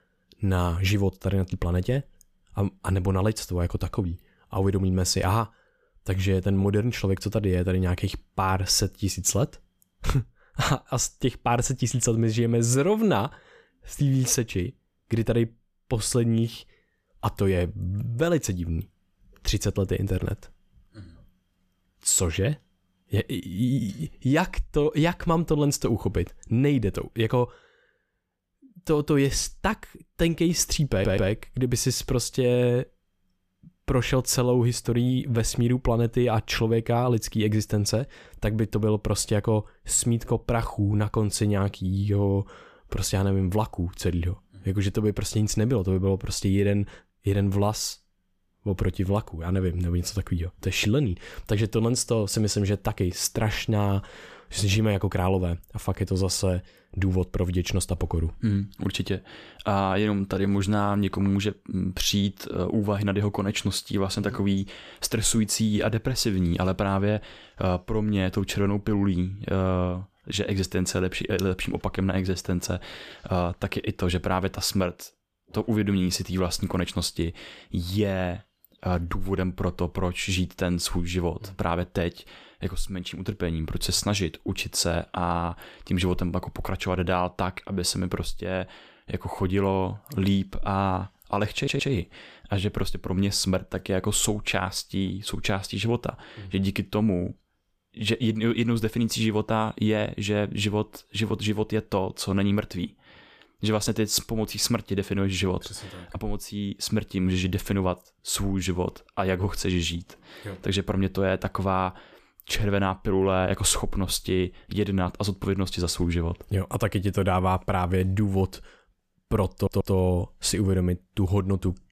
na život tady na té planetě a, a, nebo na lidstvo jako takový a uvědomíme si, aha, takže ten moderní člověk, co tady je, tady nějakých pár set tisíc let a z těch pár set tisíc let my žijeme zrovna s té výseči, kdy tady posledních a to je velice divný. 30 lety internet. Cože? Je, jak, to, jak mám to z to uchopit? Nejde to. Jako, to, to. je tak tenkej střípek, kdyby si prostě prošel celou historii vesmíru planety a člověka, lidský existence, tak by to bylo prostě jako smítko prachu na konci nějakýho prostě já nevím, vlaku celýho. Jakože to by prostě nic nebylo, to by bylo prostě jeden jeden vlas oproti vlaku. Já nevím, nebo něco takového. To je šilený. Takže tohle si myslím, že taky strašná, že žijeme jako králové. A fakt je to zase důvod pro vděčnost a pokoru. Mm, určitě. A jenom tady možná někomu může přijít úvahy nad jeho konečností, vlastně takový stresující a depresivní, ale právě pro mě tou červenou pilulí, že existence je lepší, lepším opakem na existence, tak je i to, že právě ta smrt to uvědomění si té vlastní konečnosti je důvodem pro to, proč žít ten svůj život právě teď jako s menším utrpením, proč se snažit učit se a tím životem jako pokračovat dál tak, aby se mi prostě jako chodilo líp a, a lehčeji. A že prostě pro mě smrt tak je jako součástí, součástí života. Mm-hmm. Že díky tomu, že jednou z definicí života je, že život, život, život je to, co není mrtvý. Že vlastně ty s pomocí smrti definuješ život a pomocí smrti můžeš definovat svůj život a jak ho chceš žít. Jo. Takže pro mě to je taková červená pilule jako schopnosti jednat a zodpovědnosti za svůj život. Jo, a taky ti to dává právě důvod pro to si uvědomit tu hodnotu